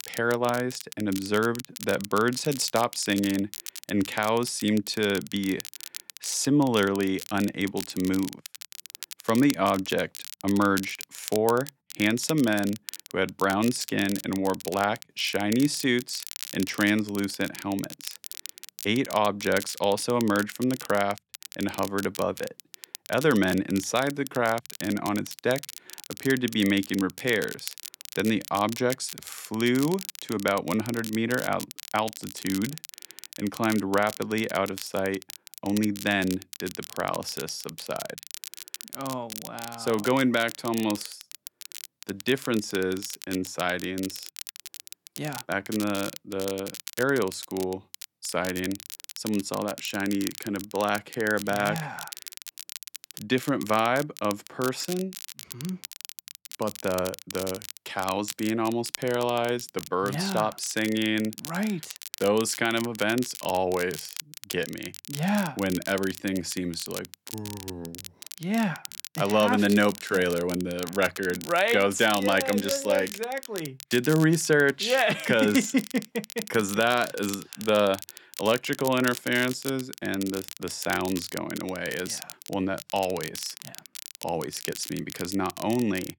paralyzed and observed that birds had stopped singing and cows seemed to be similarly unable to move. From the object Emerged four handsome men who had brown skin and wore black, shiny suits and translucent helmets. Eight objects also emerged from the craft and hovered above it. Other men inside the craft and on its deck appeared to be making repairs. Then the objects flew to about 100 meter altitude and climbed rapidly out of sight. Only then did the paralysis subside. Oh wow. So going back to almost the differences in sightings. Yeah. Back in the the aerial school sighting, someone saw that shiny kind of black hair back. Yeah. Different vibe of person. Mm-hmm. But the the cows being almost paralyzed, the birds yeah. stop singing. Right. Those kind of events always get me. Yeah. When everything seems to like Boo yeah i love to. in the nope trailer when the record right? goes down yeah, like i'm just yeah, like exactly did the research because yeah. that is the electrical interferences and the, the sounds going away is yeah. one that always yeah. always gets me because not only